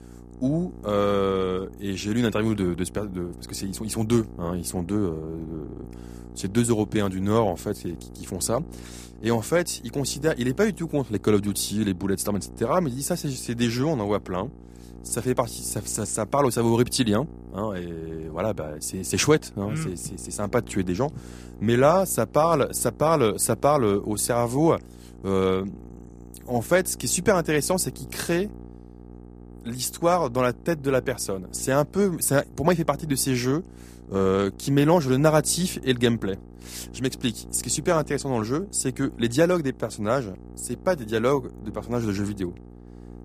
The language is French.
où, euh, et j'ai lu une interview de, de, de parce que c'est, ils, sont, ils sont deux, hein, ils sont deux, euh, c'est deux Européens du Nord en fait qui, qui font ça. Et en fait, il considère il n'est pas du tout contre les Call of Duty, les Bullet Storm, etc. Mais il dit ça, c'est, c'est des jeux, on en voit plein. Ça fait partie, ça, ça, ça parle au cerveau reptilien, hein, et voilà, bah, c'est, c'est chouette, hein, mmh. c'est, c'est, c'est sympa de tuer des gens. Mais là, ça parle, ça parle, ça parle au cerveau. Euh, en fait, ce qui est super intéressant, c'est qu'il crée l'histoire dans la tête de la personne. C'est un peu, c'est un, pour moi, il fait partie de ces jeux euh, qui mélangent le narratif et le gameplay. Je m'explique. Ce qui est super intéressant dans le jeu, c'est que les dialogues des personnages, c'est pas des dialogues de personnages de jeux vidéo.